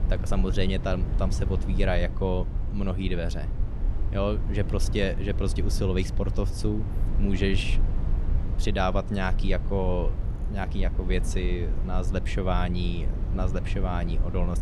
tak samozřejmě tam, tam se otvírá jako mnohý dveře. Jo? Že, prostě, že prostě u silových sportovců můžeš přidávat nějaké jako, nějaký jako věci na zlepšování, na zlepšování